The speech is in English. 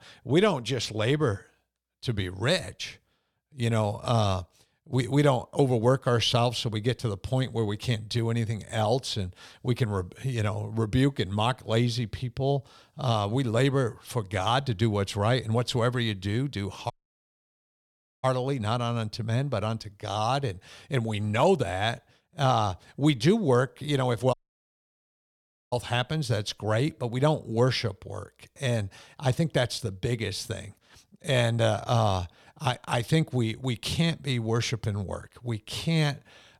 we don't just labor to be rich, you know. Uh, we we don't overwork ourselves so we get to the point where we can't do anything else, and we can, re- you know, rebuke and mock lazy people. Uh, we labor for God to do what's right, and whatsoever you do, do heartily, not unto men, but unto God, and and we know that." Uh we do work, you know, if wealth happens, that's great, but we don't worship work. And I think that's the biggest thing. And uh, uh I, I think we we can't be worshiping work. We can't